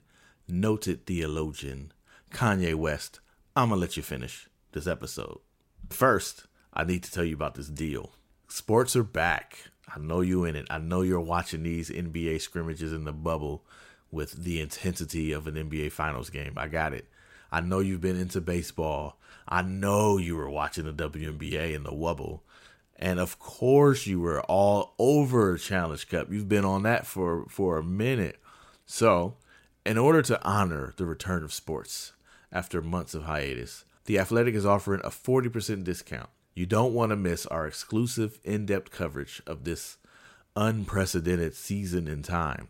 noted theologian Kanye West, I'ma let you finish this episode. First, I need to tell you about this deal. Sports are back. I know you in it. I know you're watching these NBA scrimmages in the bubble with the intensity of an NBA Finals game. I got it. I know you've been into baseball. I know you were watching the WNBA in the bubble. And of course you were all over Challenge Cup. You've been on that for for a minute. So, in order to honor the return of sports after months of hiatus, The Athletic is offering a 40% discount you don't want to miss our exclusive in depth coverage of this unprecedented season in time.